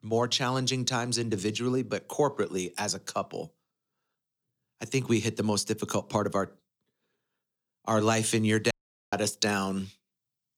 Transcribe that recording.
more challenging times individually but corporately as a couple. I think we hit the most difficult part of our our life and your dad sat us down